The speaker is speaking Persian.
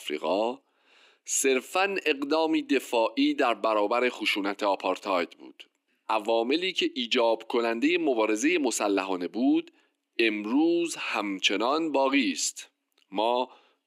صرفا اقدامی دفاعی در برابر خشونت آپارتایت بود عواملی که ایجاب کننده مبارزه مسلحانه بود امروز همچنان باقی است ما